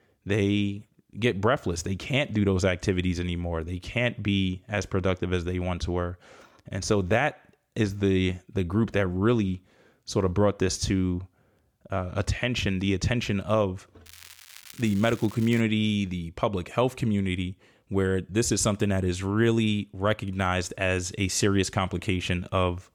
they get breathless. They can't do those activities anymore. They can't be as productive as they once were. And so, that is the, the group that really sort of brought this to uh, attention the attention of the medical community, the public health community, where this is something that is really recognized as a serious complication of